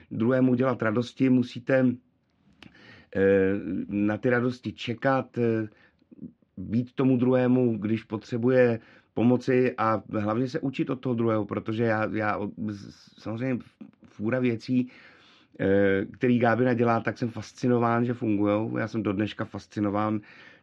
druhému dělat radosti, musíte na ty radosti čekat být tomu druhému, když potřebuje pomoci a hlavně se učit od toho druhého, protože já, já samozřejmě fůra věcí, který Gábina dělá, tak jsem fascinován, že fungují. Já jsem do dneška fascinován